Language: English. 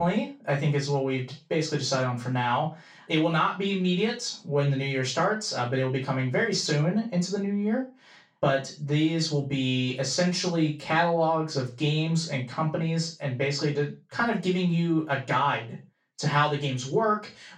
i think is what we've basically decided on for now it will not be immediate when the new year starts uh, but it will be coming very soon into the new year but these will be essentially catalogs of games and companies and basically to kind of giving you a guide to how the games work